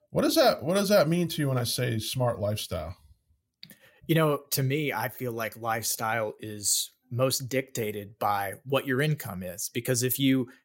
What does that, what does that mean to you when I say smart lifestyle? You know, to me, I feel like lifestyle is most dictated by what your income is. Because if you